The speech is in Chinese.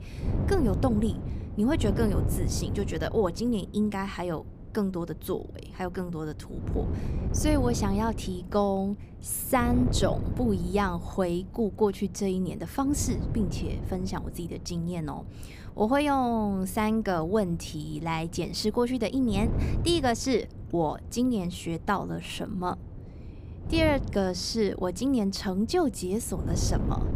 更有动力，你会觉得更有自信，就觉得我、哦、今年应该还有更多的作为，还有更多的突破。所以我想要提供三种不一样回顾过去这一年的方式，并且分享我自己的经验哦。我会用三个问题来检视过去的一年：第一个是我今年学到了什么；第二个是我今年成就解锁了什